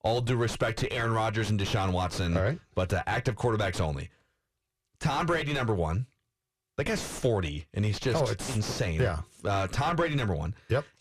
All due respect to Aaron Rodgers and Deshaun Watson, All right. but to active quarterbacks only. Tom Brady number one. That guy's forty, and he's just oh, it's, insane. Yeah, uh, Tom Brady number one. Yep.